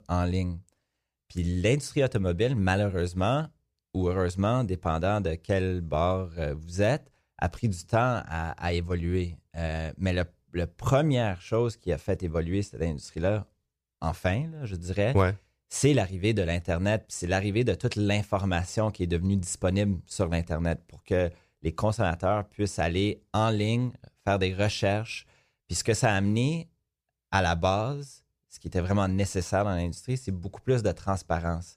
en ligne. Puis l'industrie automobile, malheureusement ou heureusement, dépendant de quel bord euh, vous êtes, a pris du temps à, à évoluer. Euh, mais la première chose qui a fait évoluer cette industrie-là, enfin, là, je dirais, ouais. c'est l'arrivée de l'Internet. Puis c'est l'arrivée de toute l'information qui est devenue disponible sur l'Internet pour que. Les consommateurs puissent aller en ligne faire des recherches. Puis ce que ça a amené à la base, ce qui était vraiment nécessaire dans l'industrie, c'est beaucoup plus de transparence.